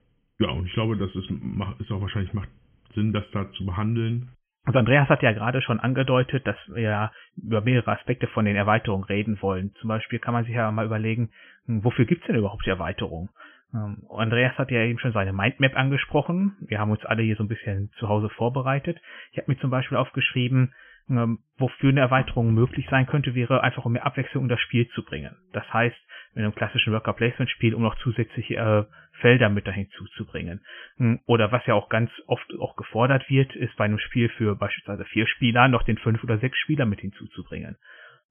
ja, und ich glaube, das ist, ist auch wahrscheinlich macht Sinn, das da zu behandeln. Also Andreas hat ja gerade schon angedeutet, dass wir ja über mehrere Aspekte von den Erweiterungen reden wollen. Zum Beispiel kann man sich ja mal überlegen, wofür gibt es denn überhaupt die Erweiterung? Andreas hat ja eben schon seine Mindmap angesprochen. Wir haben uns alle hier so ein bisschen zu Hause vorbereitet. Ich habe mir zum Beispiel aufgeschrieben, ähm, wofür eine Erweiterung möglich sein könnte, wäre einfach, um mehr Abwechslung in das Spiel zu bringen. Das heißt, in einem klassischen Worker-Placement-Spiel, um noch zusätzliche äh, Felder mit da hinzuzubringen. Oder was ja auch ganz oft auch gefordert wird, ist bei einem Spiel für beispielsweise vier Spieler noch den fünf oder sechs Spieler mit hinzuzubringen.